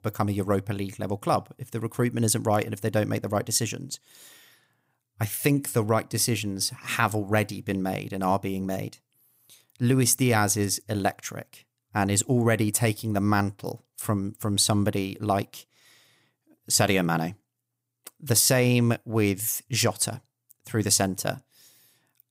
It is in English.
become a Europa League level club if the recruitment isn't right, and if they don't make the right decisions. I think the right decisions have already been made and are being made. Luis Diaz is electric and is already taking the mantle from, from somebody like Sadio Mane. The same with Jota through the center.